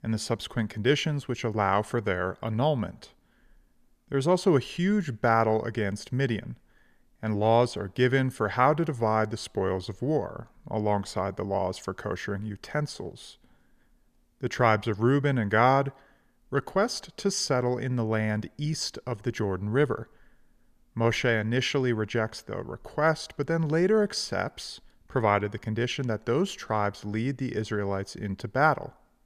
and the subsequent conditions which allow for their annulment. There is also a huge battle against Midian, and laws are given for how to divide the spoils of war, alongside the laws for koshering utensils. The tribes of Reuben and Gad request to settle in the land east of the Jordan River. Moshe initially rejects the request, but then later accepts, provided the condition that those tribes lead the Israelites into battle.